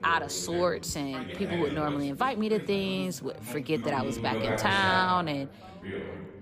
out of sorts and people who would normally invite me to things would forget that i was back in town and